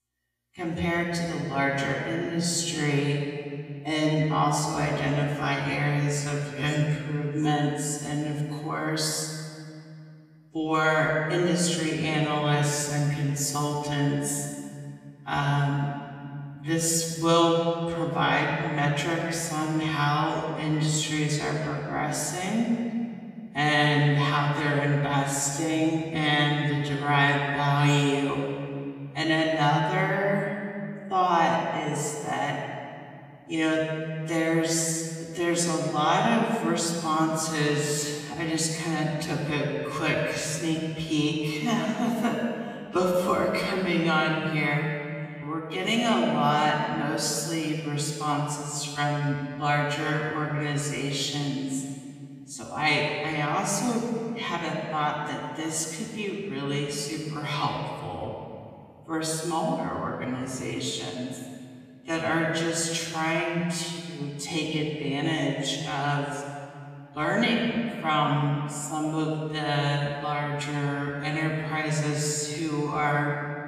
compared to the larger industry, and also identify areas of improvements. And of course, for industry analysts and consultants, um, this will provide metrics on how industries are progressing and how they're investing and the derived value. And another thought is that you know. There's, there's a lot of responses. I just kind of took a quick sneak peek before coming on here. We're getting a lot, mostly responses from larger organizations. So I, I also had a thought that this could be really super helpful for smaller organizations that are just trying to take advantage of learning from some of the larger enterprises who are